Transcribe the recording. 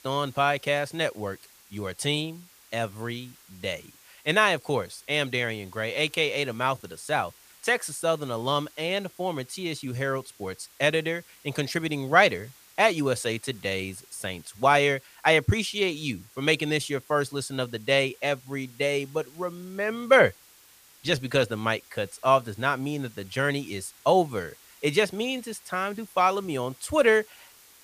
On Podcast Network, your team every day. And I, of course, am Darian Gray, aka the mouth of the South, Texas Southern alum and former TSU Herald Sports editor and contributing writer. At USA Today's Saints Wire. I appreciate you for making this your first listen of the day every day. But remember, just because the mic cuts off does not mean that the journey is over. It just means it's time to follow me on Twitter.